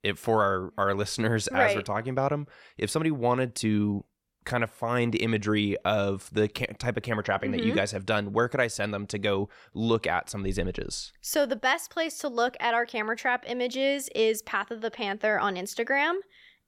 if, for our our listeners as right. we're talking about them. If somebody wanted to kind of find imagery of the ca- type of camera trapping mm-hmm. that you guys have done, where could I send them to go look at some of these images? So the best place to look at our camera trap images is Path of the Panther on Instagram.